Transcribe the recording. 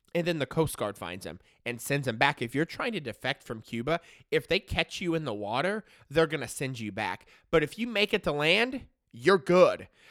and then the coast guard finds him and sends him back. If you're trying to defect from Cuba, if they catch you in the water, they're going to send you back. But if you make it to land, you're good.